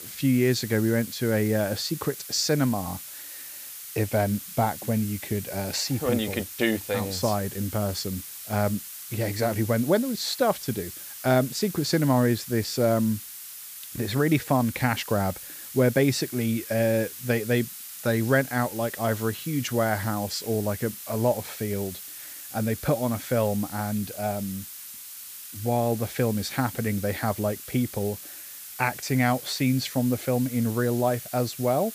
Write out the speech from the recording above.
a few years ago we went to a, uh, a secret cinema event back when you could uh see when people you could do things outside in person um yeah exactly when when there was stuff to do um secret cinema is this um this really fun cash grab where basically uh they they they rent out like either a huge warehouse or like a, a lot of field and they put on a film, and um while the film is happening, they have like people acting out scenes from the film in real life as well.